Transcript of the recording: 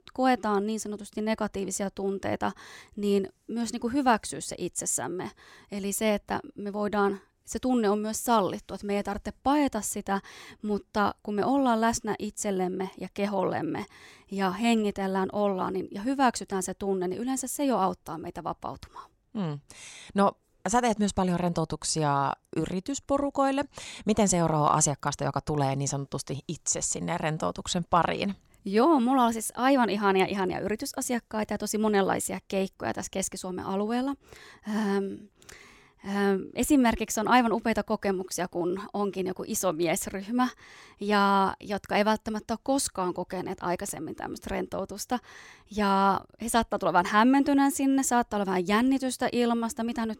koetaan niin sanotusti negatiivisia tunteita, niin myös niin kuin hyväksyä se itsessämme. Eli se, että me voidaan, se tunne on myös sallittu, että me ei tarvitse paeta sitä, mutta kun me ollaan läsnä itsellemme ja kehollemme ja hengitellään ollaan niin, ja hyväksytään se tunne, niin yleensä se jo auttaa meitä vapautumaan. Mm. No... Sä teet myös paljon rentoutuksia yritysporukoille. Miten seuraa asiakkaasta, joka tulee niin sanotusti itse sinne rentoutuksen pariin? Joo, mulla on siis aivan ihania, ihania yritysasiakkaita ja tosi monenlaisia keikkoja tässä Keski-Suomen alueella. Ähm. Esimerkiksi on aivan upeita kokemuksia, kun onkin joku iso miesryhmä, jotka ei välttämättä ole koskaan kokeneet aikaisemmin tämmöistä rentoutusta. Ja he saattaa tulla vähän hämmentyneen sinne, saattaa olla vähän jännitystä ilmasta, mitä